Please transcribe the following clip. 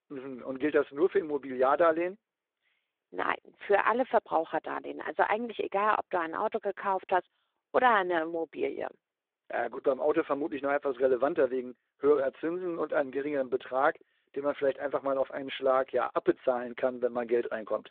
Und gilt das nur für Immobiliardarlehen? Nein, für alle Verbraucherdarlehen. Also eigentlich egal, ob du ein Auto gekauft hast oder eine Immobilie. Ja, gut, beim Auto vermutlich noch etwas relevanter wegen höherer Zinsen und einem geringeren Betrag den man vielleicht einfach mal auf einen Schlag, ja, abbezahlen kann, wenn man Geld reinkommt.